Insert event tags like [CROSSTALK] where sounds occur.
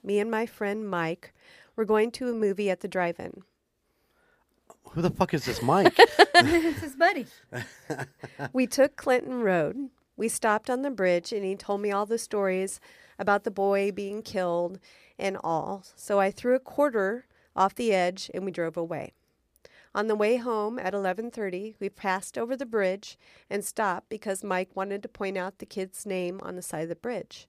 me and my friend Mike were going to a movie at the drive in. Who the fuck is this, Mike? [LAUGHS] [LAUGHS] it's his buddy. [LAUGHS] we took Clinton Road. We stopped on the bridge, and he told me all the stories about the boy being killed and all, so I threw a quarter off the edge and we drove away. On the way home at eleven thirty, we passed over the bridge and stopped because Mike wanted to point out the kid's name on the side of the bridge.